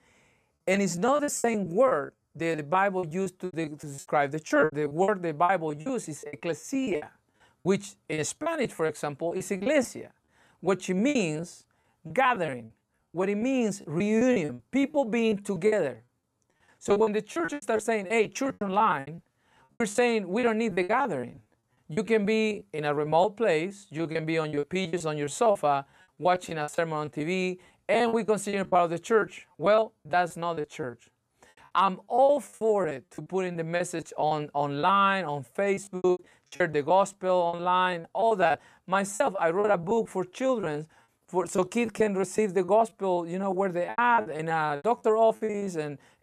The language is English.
and it's not the same word that the bible used to describe the church. the word the bible uses is ecclesia, which in spanish, for example, is iglesia, which means gathering what it means reunion people being together so when the churches start saying hey church online we're saying we don't need the gathering you can be in a remote place you can be on your pages on your sofa watching a sermon on tv and we consider you part of the church well that's not the church i'm all for it to put in the message on online on facebook share the gospel online all that myself i wrote a book for children for, so kids can receive the gospel, you know, where they are in a doctor's office and